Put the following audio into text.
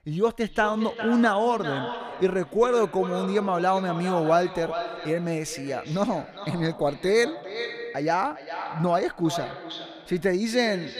Y Dios te está dando una orden. Y recuerdo como un día me hablaba mi amigo Walter, y él me decía, no, en el cuartel, allá, no hay excusa. Si te dicen,